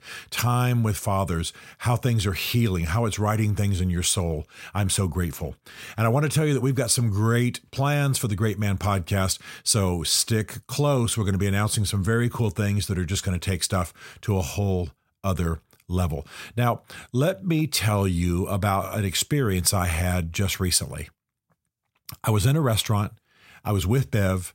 time with fathers, how things are healing, how it's writing things in your soul. I'm so grateful. And I want to tell you that we've got some great plans for the Great Man podcast. So stick close. We're going to be announcing some very cool things that are just going to take stuff to a whole other level. Now, let me tell you about an experience I had just recently. I was in a restaurant. I was with Bev,